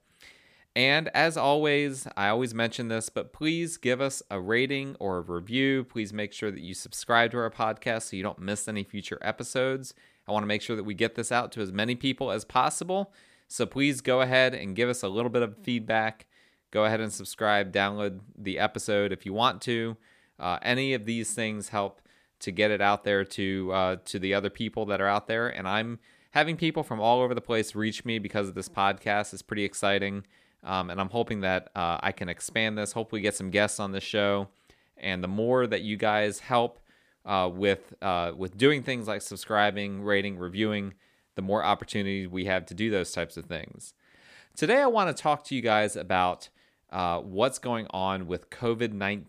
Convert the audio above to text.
And as always, I always mention this, but please give us a rating or a review. Please make sure that you subscribe to our podcast so you don't miss any future episodes. I want to make sure that we get this out to as many people as possible. So please go ahead and give us a little bit of feedback. Go ahead and subscribe. Download the episode if you want to. Uh, any of these things help to get it out there to uh, to the other people that are out there. And I'm having people from all over the place reach me because of this podcast. is pretty exciting. Um, and I'm hoping that uh, I can expand this. Hopefully, get some guests on the show. And the more that you guys help uh, with, uh, with doing things like subscribing, rating, reviewing, the more opportunities we have to do those types of things. Today, I want to talk to you guys about uh, what's going on with COVID